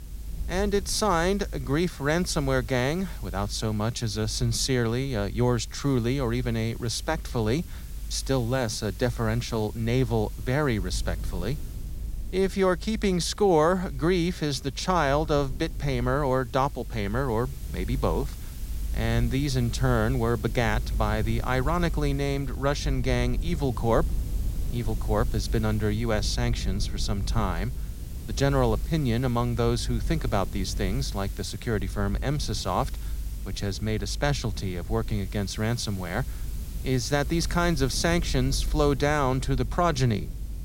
And it's signed, a Grief Ransomware Gang, without so much as a sincerely, a yours truly, or even a respectfully, still less a deferential naval very respectfully, if you're keeping score, grief is the child of bitpamer or doppelpamer or maybe both, and these in turn were begat by the ironically named russian gang evilcorp. evilcorp has been under u.s. sanctions for some time. the general opinion among those who think about these things, like the security firm emsisoft, which has made a specialty of working against ransomware, is that these kinds of sanctions flow down to the progeny.